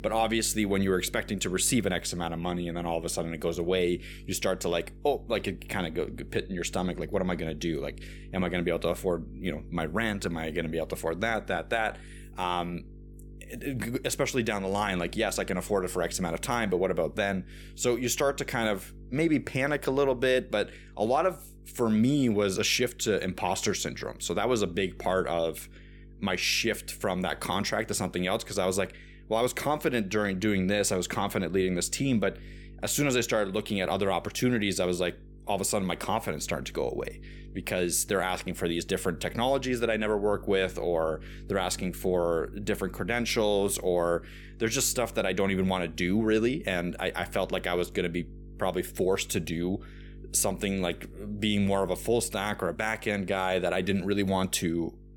But obviously when you were expecting to receive an X amount of money and then all of a sudden it goes away, you start to like, oh, like it kind of go, go pit in your stomach. Like, what am I gonna do? Like, am I gonna be able to afford, you know, my rent? Am I gonna be able to afford that, that, that? Um especially down the line, like, yes, I can afford it for X amount of time, but what about then? So you start to kind of maybe panic a little bit, but a lot of for me was a shift to imposter syndrome so that was a big part of my shift from that contract to something else because i was like well i was confident during doing this i was confident leading this team but as soon as i started looking at other opportunities i was like all of a sudden my confidence started to go away because they're asking for these different technologies that i never work with or they're asking for different credentials or there's just stuff that i don't even want to do really and I, I felt like i was going to be probably forced to do Something like being more of a full stack or a back end guy that I didn't really want to